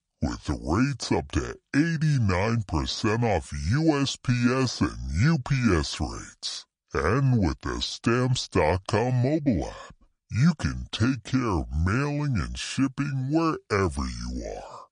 With rates up to 89% off USPS and UPS rates. And with the Stamps.com mobile app, you can take care of mailing and shipping wherever you are.